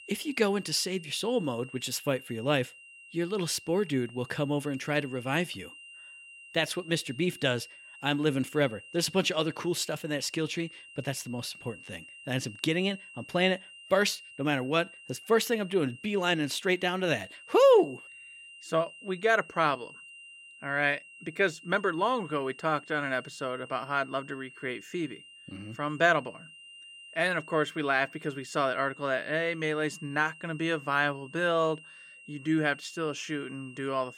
if you go into save your soul mode, which is fight for your life, your little Spore dude will come over and try to revive you. That's what Mr. Beef does. I'm living forever. There's a bunch of other cool stuff in that skill tree, but that's the most important thing. As I'm getting it, I'm playing it, First, No matter what, the first thing I'm doing is beeline and straight down to that. Whoo! So we got a problem. All right. Because remember, long ago we talked on an episode about how I'd love to recreate Phoebe mm-hmm. from Battleborn. And of course we laughed because we saw that article that, hey, Melee's not going to be a viable build. You do have to still shoot and do all the